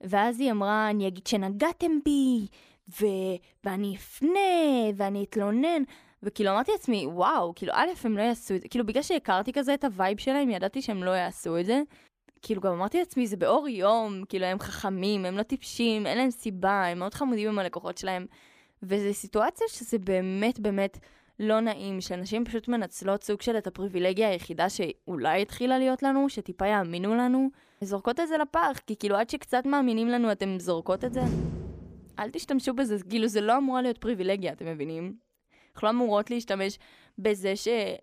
ואז היא אמרה, אני אגיד שנגעתם בי, ו- ואני אפנה, ואני אתלונן, וכאילו אמרתי לעצמי, וואו, כאילו, א' הם לא יעשו את זה, כאילו, בגלל שהכרתי כזה את הווייב שלהם, ידעתי שהם לא יעשו את זה. כאילו גם אמרתי לעצמי, זה באור יום, כאילו הם חכמים, הם לא טיפשים, אין להם סיבה, הם מאוד חמודים עם הלקוחות שלהם. וזו סיטואציה שזה באמת באמת לא נעים, שאנשים פשוט מנצלות סוג של את הפריבילגיה היחידה שאולי התחילה להיות לנו, שטיפה יאמינו לנו, וזורקות את זה לפח, כי כאילו עד שקצת מאמינים לנו אתם זורקות את זה? אל תשתמשו בזה, כאילו זה לא אמורה להיות פריבילגיה, אתם מבינים? אנחנו לא אמורות להשתמש בזה